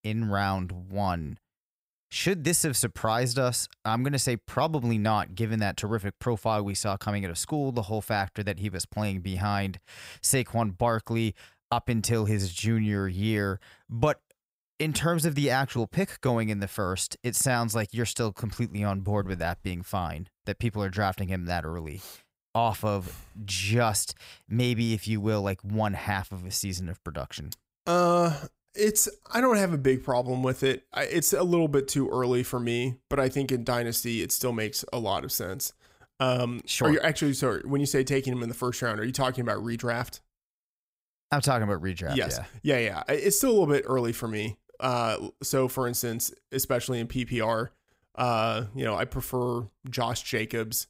in round one. Should this have surprised us? I'm going to say probably not, given that terrific profile we saw coming out of school, the whole factor that he was playing behind Saquon Barkley up until his junior year. But in terms of the actual pick going in the first, it sounds like you're still completely on board with that being fine. That people are drafting him that early, off of just maybe, if you will, like one half of a season of production. Uh, it's I don't have a big problem with it. I, it's a little bit too early for me, but I think in Dynasty it still makes a lot of sense. Um, sure. Are you actually, sorry. When you say taking him in the first round, are you talking about redraft? I'm talking about redraft. Yes. yeah. Yeah. Yeah. It's still a little bit early for me. Uh so for instance, especially in PPR, uh, you know, I prefer Josh Jacobs